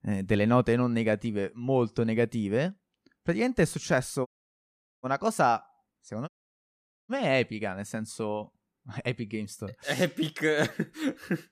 delle note non negative molto negative praticamente è successo una cosa secondo me epica nel senso epic game store epic